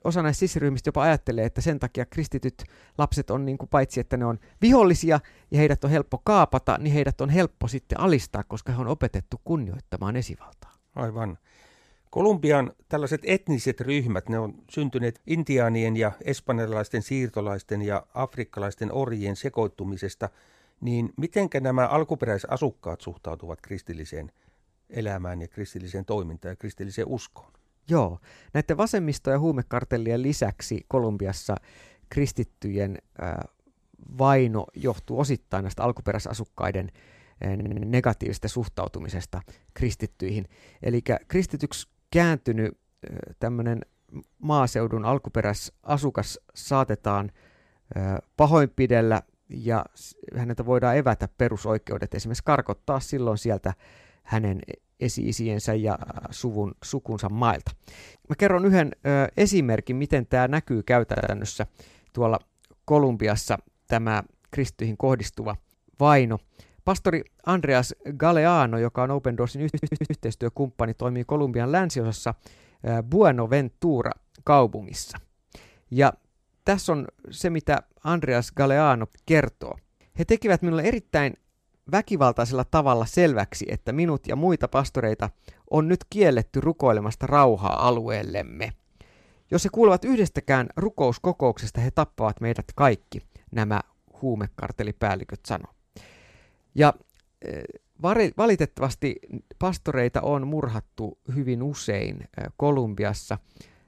osa näistä sissiryhmistä jopa ajattelee, että sen takia kristityt lapset on niin kuin, paitsi, että ne on vihollisia ja heidät on helppo kaapata, niin heidät on helppo sitten alistaa, koska he on opetettu kunnioittamaan esivaltaa. Aivan. Kolumbian tällaiset etniset ryhmät, ne on syntyneet intiaanien ja espanjalaisten siirtolaisten ja afrikkalaisten orjien sekoittumisesta, niin mitenkä nämä alkuperäisasukkaat suhtautuvat kristilliseen elämään ja kristilliseen toimintaan ja kristilliseen uskoon? Joo, näiden vasemmisto- ja huumekartellien lisäksi Kolumbiassa kristittyjen äh, vaino johtuu osittain näistä alkuperäisasukkaiden äh, negatiivisesta suhtautumisesta kristittyihin. Eli kristityksi kääntynyt maaseudun alkuperäisasukas saatetaan pahoinpidellä ja häneltä voidaan evätä perusoikeudet, esimerkiksi karkottaa silloin sieltä hänen esi-isiensä ja suvun, sukunsa mailta. Mä kerron yhden ö, esimerkin, miten tämä näkyy käytännössä tuolla Kolumbiassa, tämä kristyihin kohdistuva vaino. Pastori Andreas Galeano, joka on Open Doorsin yhteistyökumppani, toimii Kolumbian länsiosassa Buenaventura kaupungissa. Ja tässä on se, mitä Andreas Galeano kertoo. He tekivät minulle erittäin väkivaltaisella tavalla selväksi, että minut ja muita pastoreita on nyt kielletty rukoilemasta rauhaa alueellemme. Jos he kuuluvat yhdestäkään rukouskokouksesta, he tappavat meidät kaikki, nämä huumekartelipäälliköt sano. Ja e- Valitettavasti pastoreita on murhattu hyvin usein Kolumbiassa.